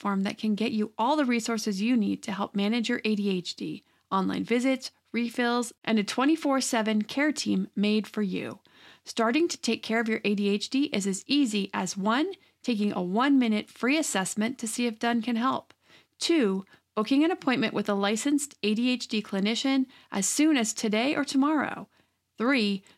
that can get you all the resources you need to help manage your ADHD, online visits, refills, and a 24/7 care team made for you. Starting to take care of your ADHD is as easy as 1, taking a 1-minute free assessment to see if Done can help. 2, booking an appointment with a licensed ADHD clinician as soon as today or tomorrow. 3.